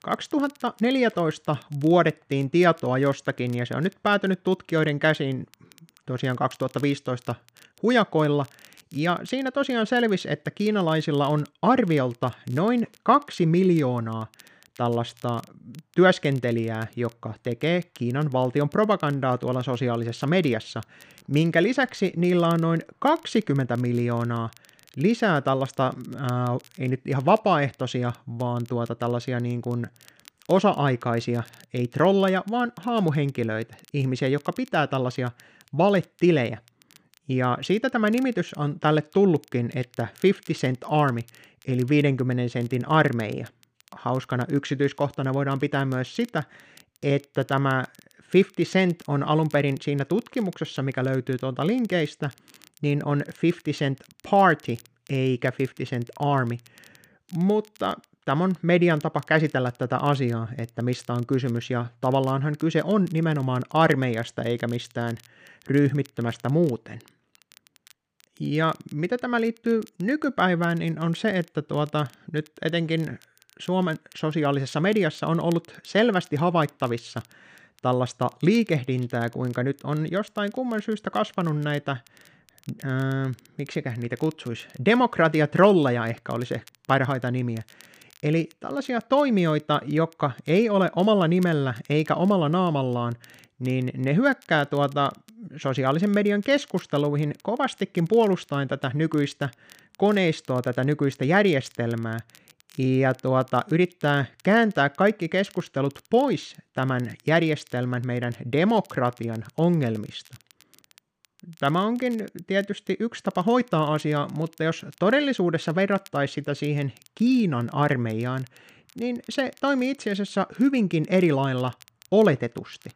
2014 vuodettiin tietoa jostakin ja se on nyt päätynyt tutkijoiden käsiin tosiaan 2015 hujakoilla ja siinä tosiaan selvisi, että kiinalaisilla on arviolta noin kaksi miljoonaa tällaista työskentelijää, jotka tekee Kiinan valtion propagandaa tuolla sosiaalisessa mediassa. Minkä lisäksi niillä on noin 20 miljoonaa lisää tällaista, ää, ei nyt ihan vapaaehtoisia, vaan tuota, tällaisia niin kuin osa-aikaisia ei trolleja, vaan haamuhenkilöitä ihmisiä, jotka pitää tällaisia valettilejä. Ja siitä tämä nimitys on tälle tullutkin, että 50 cent army, eli 50 sentin armeija. Hauskana yksityiskohtana voidaan pitää myös sitä, että tämä 50 cent on alun perin siinä tutkimuksessa, mikä löytyy tuolta linkeistä, niin on 50 cent party, eikä 50 cent army. Mutta tämä on median tapa käsitellä tätä asiaa, että mistä on kysymys, ja tavallaanhan kyse on nimenomaan armeijasta, eikä mistään ryhmittömästä muuten. Ja mitä tämä liittyy nykypäivään, niin on se, että tuota, nyt etenkin Suomen sosiaalisessa mediassa on ollut selvästi havaittavissa tällaista liikehdintää, kuinka nyt on jostain kumman syystä kasvanut näitä, äh, miksiköhän niitä kutsuisi, demokratiatrolleja ehkä oli se parhaita nimiä. Eli tällaisia toimijoita, jotka ei ole omalla nimellä eikä omalla naamallaan, niin ne hyökkää tuota sosiaalisen median keskusteluihin kovastikin puolustaen tätä nykyistä koneistoa, tätä nykyistä järjestelmää ja tuota, yrittää kääntää kaikki keskustelut pois tämän järjestelmän meidän demokratian ongelmista. Tämä onkin tietysti yksi tapa hoitaa asiaa, mutta jos todellisuudessa verrattaisi sitä siihen Kiinan armeijaan, niin se toimii itse asiassa hyvinkin eri lailla oletetusti